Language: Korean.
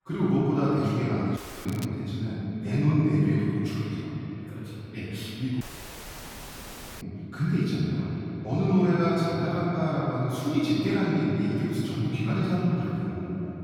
그리고 무엇보다 대중에 많이 소비되는 컨텐츠는 내눈내 귀에도 노출되죠. 그렇죠. 예. 네, 이 노출이 근데 있잖아요. 어느 노래가 잘 나간다라고 하는 순위 집계라는 게 있는데 이게 무슨 정부 기관에서 하는 것도 아니고,